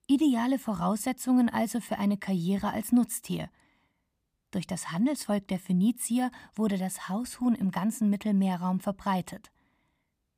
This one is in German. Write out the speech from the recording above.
Ideale Voraussetzungen also für eine Karriere als Nutztier. Durch das Handelsvolk der Phönizier wurde das Haushuhn im ganzen Mittelmeerraum verbreitet.